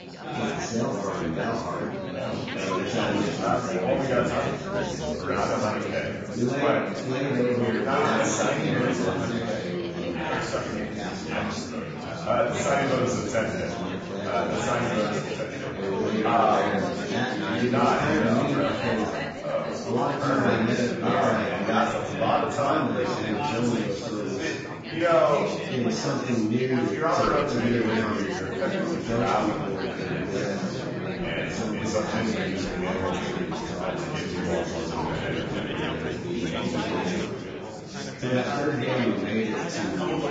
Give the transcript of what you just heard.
at the sale barn in Dalhart, uh, which I've mentioned before in some of my Instagram posts, but we laid laid over that night there, and then the next day we loaded up and we drove to Castle Rock, uh, Colorado, uh, to Mike Flannery's farm, and we laid over there that night. And it was kind of neat because a lot of people I met up there I had met at Ratama in San Antonio, so it was it was something new to, to, to be around those people in their element. And, and so it just added another layer to, to all my experiences and the, and the people that I was meeting along the way. So that third day we made it to,